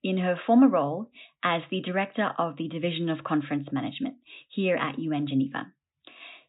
in her former role as the Director of the Division of Conference Management here at UN Geneva